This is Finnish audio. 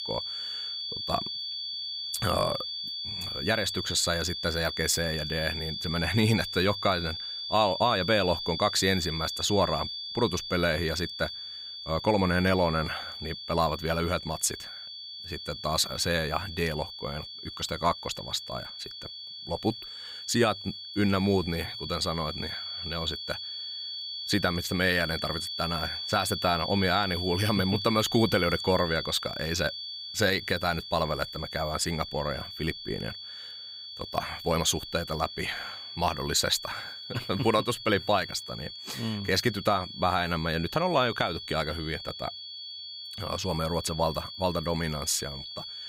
Tuota, uh, järjestyksessä ja sitten sen jälkeen C ja D, niin se menee niin, että jokaisen A ja B lohko on kaksi ensimmäistä suoraan pudotuspeleihin ja sitten kolmonen ja nelonen niin pelaavat vielä yhdet matsit. Sitten taas C ja D lohkojen ykköstä ja kakkosta vastaan ja sitten loput sijat ynnä muut, niin kuten sanoit, niin ne on sitten sitä, mistä meidän ei tarvitse tänään. Säästetään omia äänihuuliamme, mutta myös kuuntelijoiden korvia, koska ei se se ei ketään nyt palvele, että me käydään Singaporea ja Filippiinien tota, voimasuhteita läpi mahdollisesta pudotuspelipaikasta, niin mm. keskitytään vähän enemmän. Ja nythän ollaan jo käytykin aika hyvin tätä Suomen ja Ruotsin valta, valtadominanssia, mutta